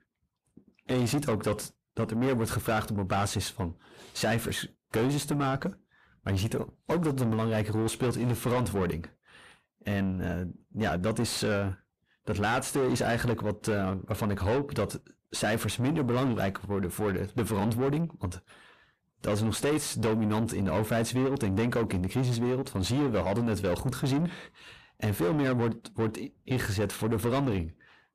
En je ziet ook dat, dat er meer wordt gevraagd om op basis van cijfers keuzes te maken. Maar je ziet ook dat het een belangrijke rol speelt in de verantwoording. En uh, ja, dat is. Uh, dat laatste is eigenlijk wat. Uh, waarvan ik hoop dat cijfers minder belangrijk worden voor de, de verantwoording. Want dat is nog steeds dominant in de overheidswereld. En ik denk ook in de crisiswereld. Van zie je, we hadden het wel goed gezien. En veel meer wordt, wordt ingezet voor de verandering.